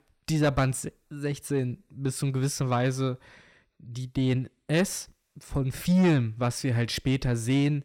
Dieser Band 16 bis zu gewisser Weise die DNS von vielem, was wir halt später sehen,